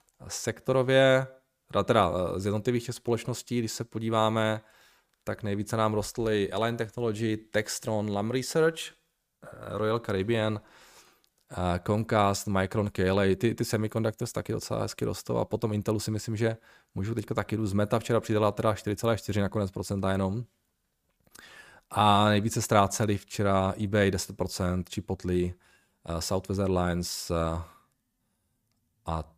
sektorově, teda uh, z jednotlivých těch společností, když se podíváme, tak nejvíce nám rostly airline Technology, Textron, Lam Research, uh, Royal Caribbean. Uh, Concast, Micron, KLA, ty ty semiconductors taky docela hezky rostou a potom Intelu si myslím, že můžu teďka taky z Meta včera přidala teda 4,4 na konec procenta jenom. A nejvíce ztráceli včera eBay 10%, Chipotle, uh, Southwest Airlines, uh, a